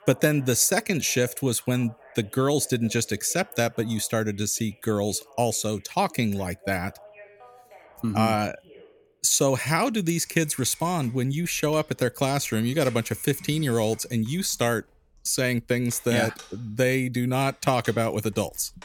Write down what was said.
but then the second shift was when the girls didn't just accept that but you started to see girls also talking like that mm-hmm. uh so, how do these kids respond when you show up at their classroom? You got a bunch of fifteen-year-olds, and you start saying things that yeah. they do not talk about with adults.